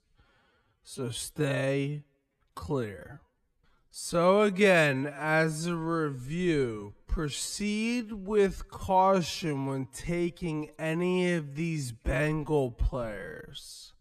So stay clear. So, again, as a review, proceed with caution when taking any of these Bengal players.